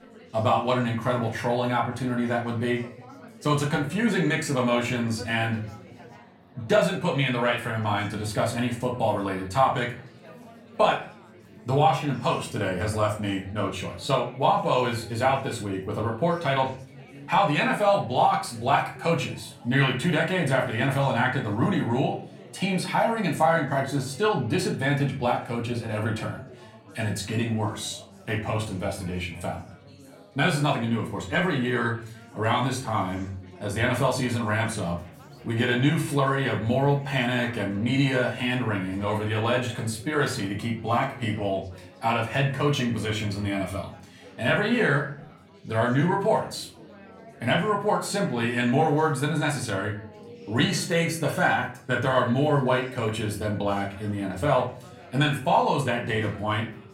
about what an incredible trolling opportunity that would be. So it's a confusing mix of emotions and doesn't put me in the right frame of mind to discuss any football related topic. But the Washington Post today has left me no choice. So WAPO is, is out this week with a report titled, How the NFL Blocks Black Coaches. Nearly two decades after the NFL enacted the Rooney Rule, teams' hiring and firing practices still disadvantage black coaches at every turn. And it's getting worse, a post investigation found. Now, this is nothing new, of course. Every year around this time, as the NFL season ramps up, we get a new flurry of moral panic and media hand wringing over the alleged conspiracy to keep black people out of head coaching positions in the NFL. And every year, there are new reports. And every report simply, in more words than is necessary, restates the fact that there are more white coaches than black in the NFL, and then follows that data point